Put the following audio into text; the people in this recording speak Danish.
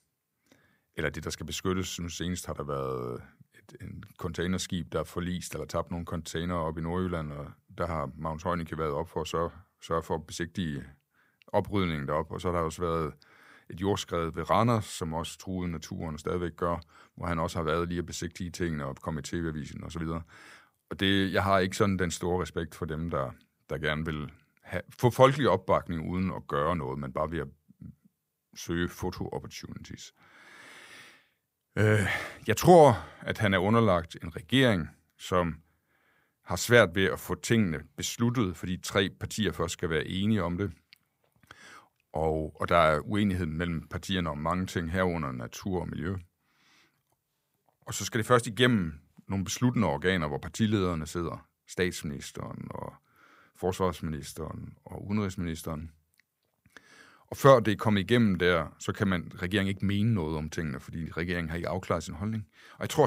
eller det, der skal beskyttes, som senest har der været et, en containerskib, der er forlist, eller tabt nogle container op i Nordjylland, og der har Magnus Højning været op for at sørge, sørge for for besigtige oprydningen deroppe, og så har der også været et jordskred ved Randers, som også truer naturen og stadigvæk gør, hvor han også har været lige at besigtige tingene og komme i TV-avisen osv. Og, og det, jeg har ikke sådan den store respekt for dem, der, der gerne vil have, få folkelig opbakning uden at gøre noget, men bare ved at søge foto-opportunities. Jeg tror, at han er underlagt en regering, som har svært ved at få tingene besluttet, fordi tre partier først skal være enige om det. Og, og der er uenighed mellem partierne om mange ting herunder natur og miljø. Og så skal det først igennem nogle besluttende organer, hvor partilederne sidder, statsministeren og forsvarsministeren og udenrigsministeren. Og før det er kommet igennem der, så kan man regeringen ikke mene noget om tingene, fordi regeringen har ikke afklaret sin holdning. Og jeg tror,